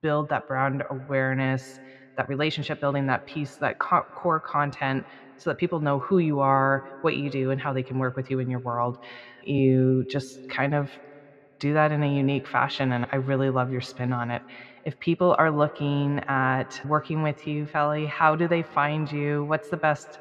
build that brand awareness that relationship building that piece that core content so that people know who you are what you do and how they can work with you in your world you just kind of do that in a unique fashion and i really love your spin on it if people are looking at working with you feli how do they find you what's the best